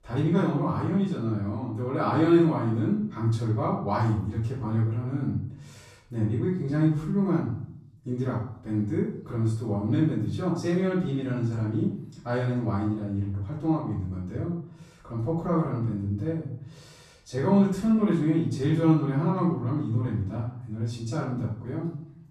다리미가 영어로 아이언이잖아요. 근데 원래 아이언 앤 와인은 강철과 와인 이렇게 번역을 하는 네, 미국이 굉장히 훌륭한 인디락 밴드 그러면서 또 원맨 밴드죠. 세미얼 빔이라는 사람이 아이언 앤 와인이라는 이름으로 활동하고 있는 건데요. 그런 퍼크락을 하는 밴드인데 제가 오늘 트는 노래 중에 제일 좋아하는 노래 하나만 고르라면 이 노래입니다. 이 노래 진짜 아름답고요.